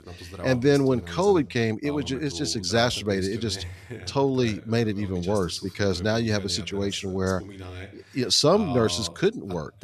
and then when covid came it was just, it's just exacerbated it just totally made it even worse because now you have a situation where you know, some nurses couldn't work